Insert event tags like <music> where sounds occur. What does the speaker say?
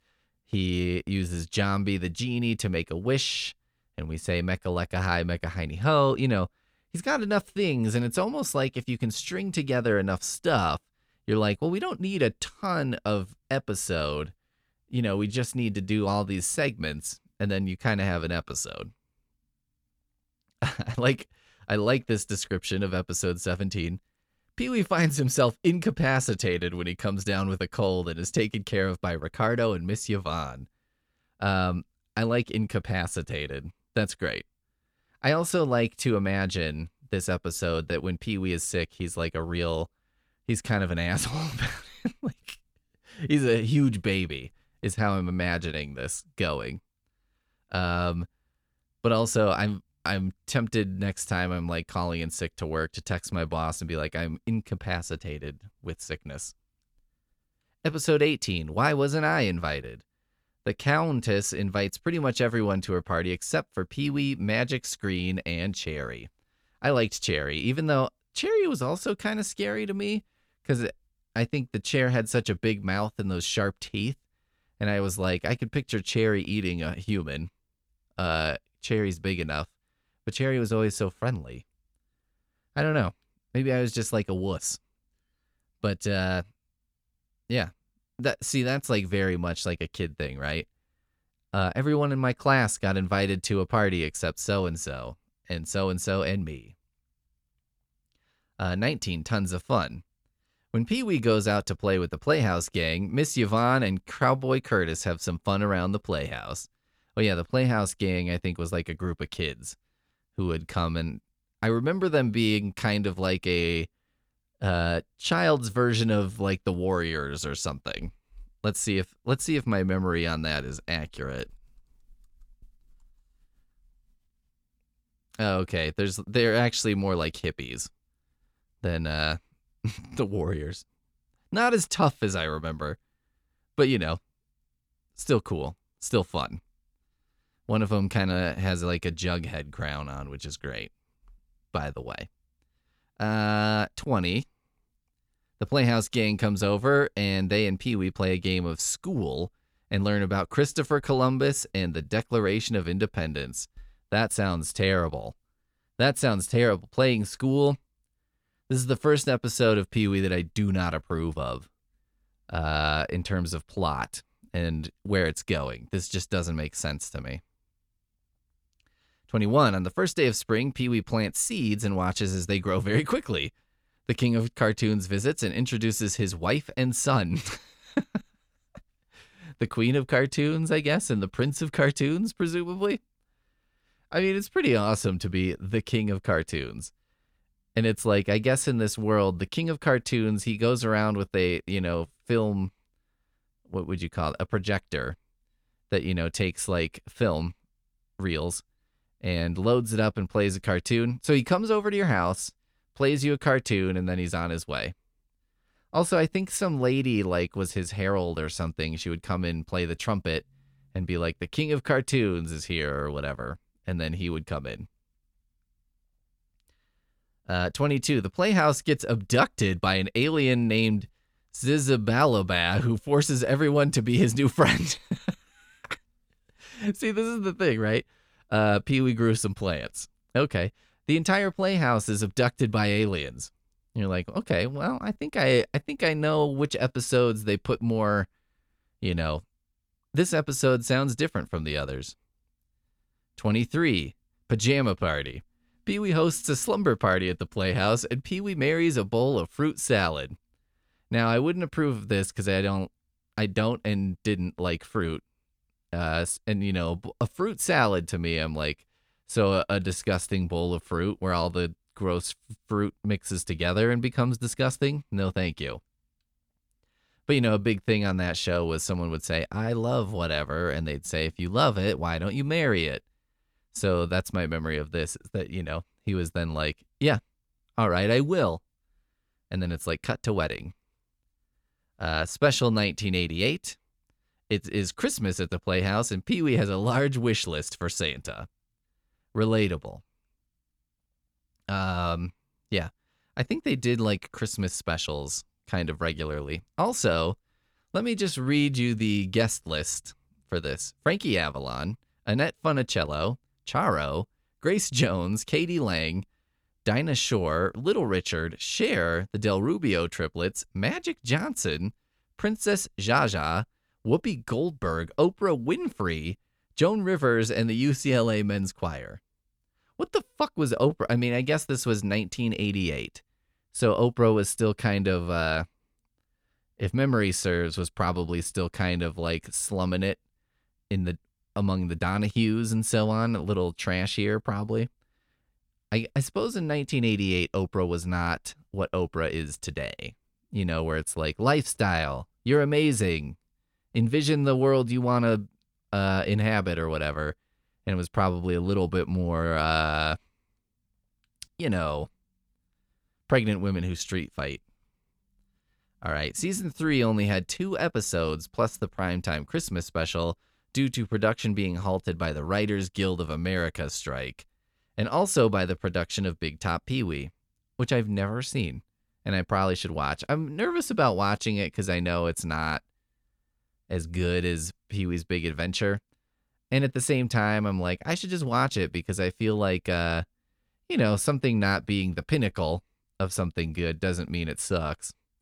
He uses Jambi the genie to make a wish, and we say mecha lecca hi, mecha hiney ho. You know, he's got enough things, and it's almost like if you can string together enough stuff, you're like, well, we don't need a ton of episode. You know, we just need to do all these segments and then you kind of have an episode. <laughs> I, like, I like this description of episode 17. Pee Wee finds himself incapacitated when he comes down with a cold and is taken care of by Ricardo and Miss Yvonne. Um, I like incapacitated. That's great. I also like to imagine this episode that when Pee Wee is sick, he's like a real, he's kind of an asshole. About it. <laughs> like, he's a huge baby. Is how I'm imagining this going, um, but also I'm I'm tempted next time I'm like calling in sick to work to text my boss and be like I'm incapacitated with sickness. Episode eighteen. Why wasn't I invited? The Countess invites pretty much everyone to her party except for Pee Wee, Magic Screen, and Cherry. I liked Cherry, even though Cherry was also kind of scary to me because I think the chair had such a big mouth and those sharp teeth. And I was like, I could picture Cherry eating a human. Uh, Cherry's big enough, but Cherry was always so friendly. I don't know. Maybe I was just like a wuss. But uh, yeah, that see, that's like very much like a kid thing, right? Uh, everyone in my class got invited to a party except so and so, and so and so, and me. Uh, Nineteen tons of fun. When Pee-wee goes out to play with the Playhouse Gang, Miss Yvonne and Cowboy Curtis have some fun around the playhouse. Oh yeah, the Playhouse Gang—I think was like a group of kids who would come and I remember them being kind of like a uh, child's version of like the Warriors or something. Let's see if let's see if my memory on that is accurate. Oh, okay, there's they're actually more like hippies than. Uh, <laughs> the Warriors. Not as tough as I remember. But you know. Still cool. Still fun. One of them kinda has like a jug head crown on, which is great, by the way. Uh twenty. The Playhouse gang comes over and they and Pee Wee play a game of school and learn about Christopher Columbus and the Declaration of Independence. That sounds terrible. That sounds terrible. Playing school. This is the first episode of Pee Wee that I do not approve of uh, in terms of plot and where it's going. This just doesn't make sense to me. 21. On the first day of spring, Pee Wee plants seeds and watches as they grow very quickly. The king of cartoons visits and introduces his wife and son. <laughs> the queen of cartoons, I guess, and the prince of cartoons, presumably. I mean, it's pretty awesome to be the king of cartoons and it's like i guess in this world the king of cartoons he goes around with a you know film what would you call it a projector that you know takes like film reels and loads it up and plays a cartoon so he comes over to your house plays you a cartoon and then he's on his way also i think some lady like was his herald or something she would come in play the trumpet and be like the king of cartoons is here or whatever and then he would come in uh, twenty-two. The playhouse gets abducted by an alien named Zizabalaba, who forces everyone to be his new friend. <laughs> See, this is the thing, right? Uh, Pee Wee grew some plants. Okay, the entire playhouse is abducted by aliens. You're like, okay, well, I think I, I think I know which episodes they put more. You know, this episode sounds different from the others. Twenty-three. Pajama party. Peewee hosts a slumber party at the Playhouse and Peewee marries a bowl of fruit salad. Now, I wouldn't approve of this cuz I don't I don't and didn't like fruit. Uh, and you know, a fruit salad to me I'm like so a, a disgusting bowl of fruit where all the gross f- fruit mixes together and becomes disgusting. No, thank you. But you know, a big thing on that show was someone would say, "I love whatever," and they'd say, "If you love it, why don't you marry it?" So that's my memory of this: is that you know he was then like yeah, all right I will, and then it's like cut to wedding. Uh, special nineteen eighty eight, it is Christmas at the Playhouse and Pee Wee has a large wish list for Santa, relatable. Um yeah, I think they did like Christmas specials kind of regularly. Also, let me just read you the guest list for this: Frankie Avalon, Annette Funicello charo grace jones katie lang dinah shore little richard cher the del rubio triplets magic johnson princess jaja whoopi goldberg oprah winfrey joan rivers and the ucla men's choir what the fuck was oprah i mean i guess this was 1988 so oprah was still kind of uh if memory serves was probably still kind of like slumming it in the among the Donahues and so on, a little trashier, probably. I, I suppose in 1988, Oprah was not what Oprah is today. You know, where it's like, lifestyle, you're amazing, envision the world you want to uh, inhabit or whatever. And it was probably a little bit more, uh, you know, pregnant women who street fight. All right, season three only had two episodes plus the primetime Christmas special due to production being halted by the Writers Guild of America strike, and also by the production of Big Top Pee-Wee, which I've never seen, and I probably should watch. I'm nervous about watching it, because I know it's not as good as Pee-Wee's Big Adventure. And at the same time, I'm like, I should just watch it, because I feel like, uh, you know, something not being the pinnacle of something good doesn't mean it sucks.